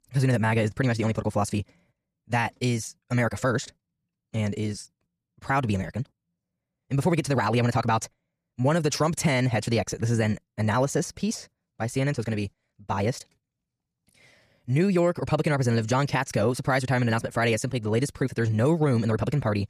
Because we know that MAGA is pretty much the only political philosophy that is America first and is proud to be American. And before we get to the rally, I want to talk about one of the Trump 10 heads for the exit. This is an analysis piece. By CNN, so it's going to be biased. New York Republican Representative John Katzko surprise retirement announcement Friday as simply the latest proof that there's no room in the Republican Party